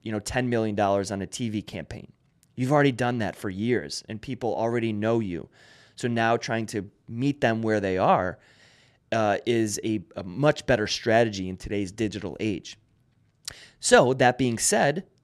you know, $10 million on a TV campaign. You've already done that for years and people already know you. So now trying to meet them where they are uh, is a, a much better strategy in today's digital age. So, that being said,